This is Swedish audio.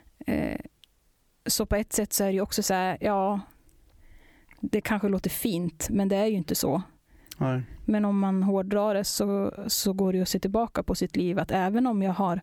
Eh, så på ett sätt så är det ju också så här, ja, det kanske låter fint, men det är ju inte så. Nej. Men om man hårdrar det, så, så går det ju att se tillbaka på sitt liv, att även om jag har